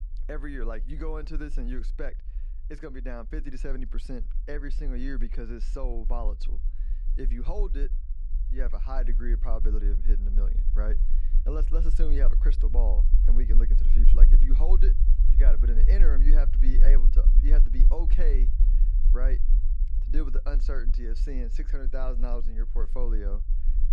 every year like you go into this and you expect it's going to be down 50 to 70% every single year because it's so volatile if you hold it you have a high degree of probability of hitting a million, right? And let's, let's assume you have a crystal ball and we can look into the future. Like if you hold it, you got it. But in the interim, you have to be able to, you have to be okay, right, to deal with the uncertainty of seeing $600,000 in your portfolio